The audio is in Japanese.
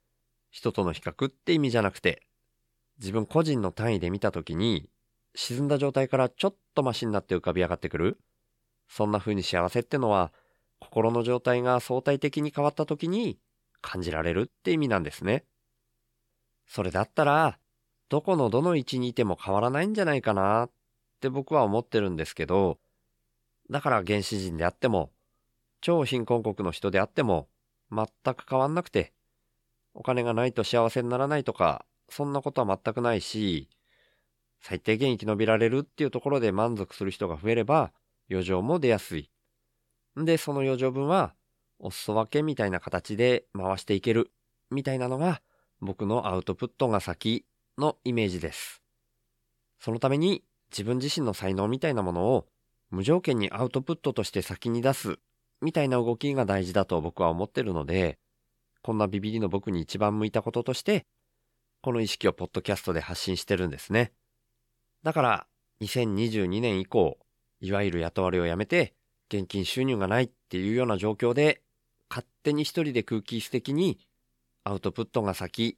、人との比較って意味じゃなくて、自分個人の単位で見たときに、沈んだ状態からちょっとマシになって浮かび上がってくるそんな風に幸せってのは心の状態が相対的に変わった時に感じられるって意味なんですね。それだったらどこのどの位置にいても変わらないんじゃないかなって僕は思ってるんですけどだから原始人であっても超貧困国の人であっても全く変わらなくてお金がないと幸せにならないとかそんなことは全くないし最低限生き延びられるっていうところで満足する人が増えれば余剰も出やすい。でその余剰分はお裾そ分けみたいな形で回していけるみたいなのが僕のアウトプットが先のイメージです。そのために自分自身の才能みたいなものを無条件にアウトプットとして先に出すみたいな動きが大事だと僕は思っているのでこんなビビリの僕に一番向いたこととしてこの意識をポッドキャストで発信してるんですね。だから、2022年以降、いわゆる雇われをやめて、現金収入がないっていうような状況で、勝手に一人で空気質的に、アウトプットが先